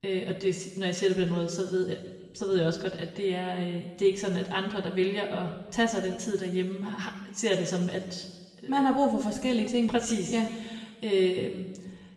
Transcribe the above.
Øh, og det, når jeg siger det den måde, så, så ved jeg også godt, at det er, det er ikke sådan, at andre, der vælger at tage sig den tid derhjemme, ser det som, at øh, man har brug for forskellige ting. Præcis. Ja. Øh,